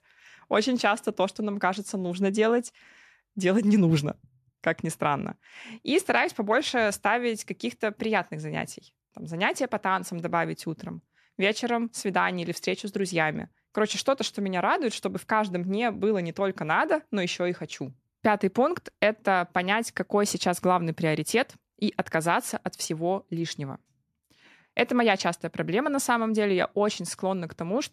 Очень часто то, что нам кажется нужно делать, делать не нужно. Как ни странно. И стараюсь побольше ставить каких-то приятных занятий. Там занятия по танцам добавить утром, вечером, свидание или встречу с друзьями. Короче, что-то, что меня радует, чтобы в каждом дне было не только надо, но еще и хочу. Пятый пункт – это понять, какой сейчас главный приоритет и отказаться от всего лишнего. Это моя частая проблема на самом деле. Я очень склонна к тому,